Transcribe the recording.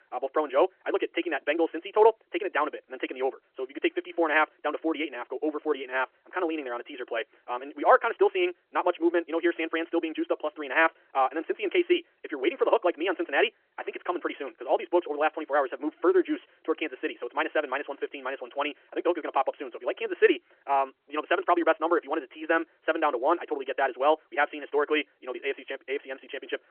uh, both pro and Joe. I look at taking that Bengals Cincy total, taking it down a bit, and then taking the over. So if you could take 54 and a half down to 48 and a half, go over 48 and a half. I'm kind of leaning there on a teaser play. Um, and we are kind of still seeing not much movement. You know, here, San Fran still being juiced up, plus three and a half. Uh, and then Cincy and KC. If you're waiting for the hook like me on Cincinnati, I think it's coming pretty soon because all these books over the last 24 hours have moved further juice toward Kansas City. So it's minus seven, minus 115, minus 120. I think the hook is going to pop up soon. So if you like Kansas City, um, you know, the seven's probably your best number. If you wanted to tease them, Seven down to one. I totally get that as well. We have seen historically, you know, these AFC, champ, AFC NFC Championship